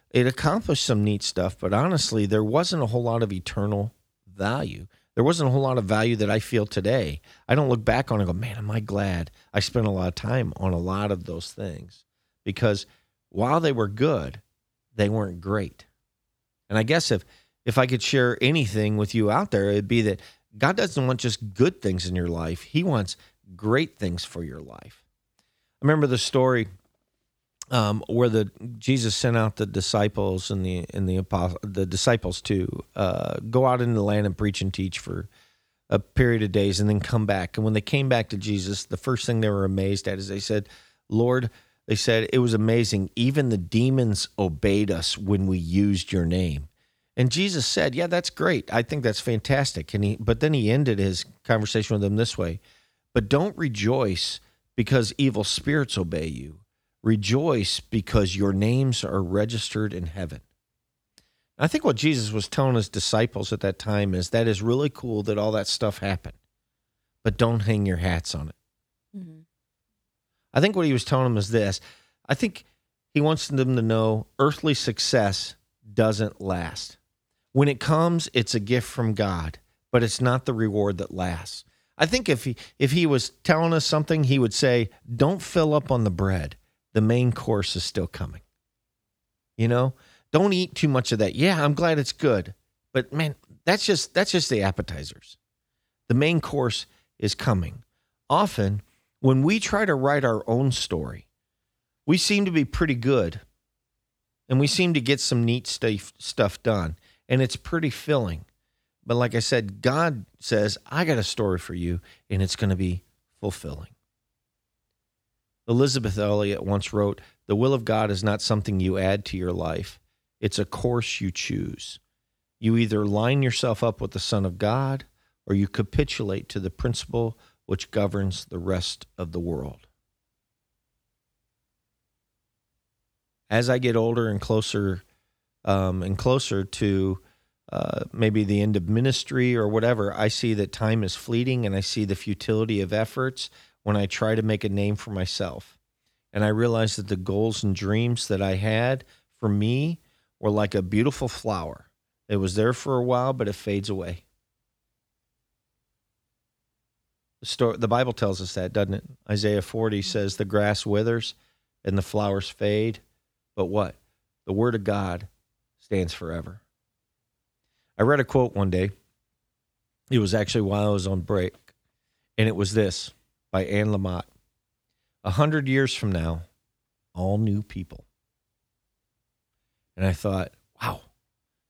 it accomplished some neat stuff but honestly there wasn't a whole lot of eternal value there wasn't a whole lot of value that i feel today i don't look back on it and go man am i glad i spent a lot of time on a lot of those things because while they were good they weren't great and i guess if if i could share anything with you out there it'd be that god doesn't want just good things in your life he wants great things for your life i remember the story um, where the jesus sent out the disciples and the and the, apostles, the disciples to uh, go out into the land and preach and teach for a period of days and then come back and when they came back to jesus the first thing they were amazed at is they said lord they said it was amazing even the demons obeyed us when we used your name and jesus said yeah that's great i think that's fantastic and he, but then he ended his conversation with them this way but don't rejoice because evil spirits obey you rejoice because your names are registered in heaven. I think what Jesus was telling his disciples at that time is that is really cool that all that stuff happened. But don't hang your hats on it. Mm-hmm. I think what he was telling them is this. I think he wants them to know earthly success doesn't last. When it comes it's a gift from God, but it's not the reward that lasts. I think if he if he was telling us something he would say don't fill up on the bread the main course is still coming you know don't eat too much of that yeah i'm glad it's good but man that's just that's just the appetizers the main course is coming often when we try to write our own story we seem to be pretty good and we seem to get some neat stuff done and it's pretty filling but like i said god says i got a story for you and it's going to be fulfilling Elizabeth Elliot once wrote, "The will of God is not something you add to your life; it's a course you choose. You either line yourself up with the Son of God, or you capitulate to the principle which governs the rest of the world." As I get older and closer, um, and closer to uh, maybe the end of ministry or whatever, I see that time is fleeting, and I see the futility of efforts. When I try to make a name for myself, and I realize that the goals and dreams that I had for me were like a beautiful flower. It was there for a while, but it fades away. The, story, the Bible tells us that, doesn't it? Isaiah 40 says, The grass withers and the flowers fade, but what? The Word of God stands forever. I read a quote one day. It was actually while I was on break, and it was this. By Anne Lamott. A hundred years from now, all new people. And I thought, wow,